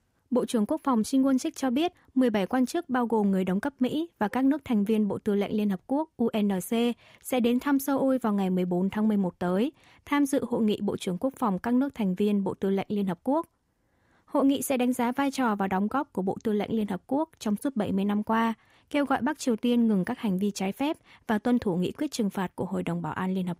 Bộ trưởng Quốc phòng Shin Won-sik cho biết 17 quan chức bao gồm người đóng cấp Mỹ và các nước thành viên Bộ Tư lệnh Liên Hợp Quốc UNC sẽ đến thăm Seoul vào ngày 14 tháng 11 tới, tham dự hội nghị Bộ trưởng Quốc phòng các nước thành viên Bộ Tư lệnh Liên Hợp Quốc. Hội nghị sẽ đánh giá vai trò và đóng góp của Bộ Tư lệnh Liên Hợp Quốc trong suốt 70 năm qua, kêu gọi Bắc Triều Tiên ngừng các hành vi trái phép và tuân thủ nghị quyết trừng phạt của Hội đồng Bảo an Liên Hợp